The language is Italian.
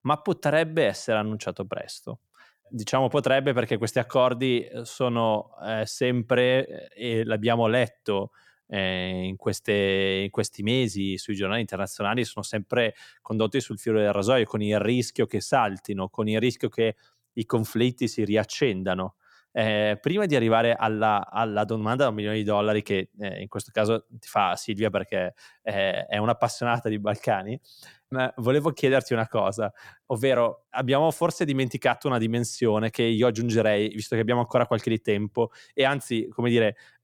ma potrebbe essere annunciato presto. Diciamo potrebbe perché questi accordi sono eh, sempre, e eh, l'abbiamo letto eh, in, queste, in questi mesi sui giornali internazionali, sono sempre condotti sul fiore del rasoio, con il rischio che saltino, con il rischio che i conflitti si riaccendano. Eh, prima di arrivare alla, alla domanda da un milione di dollari che eh, in questo caso ti fa Silvia perché eh, è un'appassionata di Balcani ma volevo chiederti una cosa ovvero abbiamo forse dimenticato una dimensione che io aggiungerei visto che abbiamo ancora qualche di tempo e anzi come dire